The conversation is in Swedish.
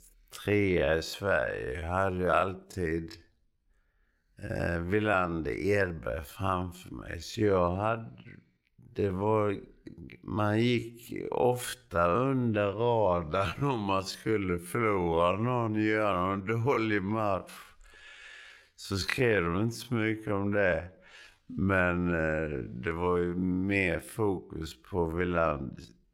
trea i Sverige. Jag hade ju alltid eh, Villande Edberg framför mig. Så jag hade, det var, man gick ofta under radarn om man skulle förlora någon göra en dålig match. så skrev de inte så mycket om det, men det var ju mer fokus på Villand